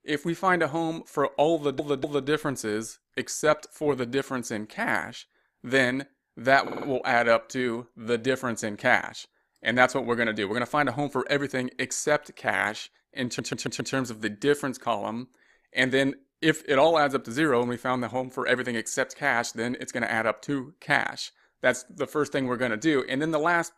if we find a home for all the differences except for the difference in cash, then that will add up to the difference in cash. And that's what we're gonna do. We're gonna find a home for everything except cash in terms of the difference column. And then if it all adds up to zero and we found the home for everything except cash, then it's gonna add up to cash. That's the first thing we're gonna do. And then the last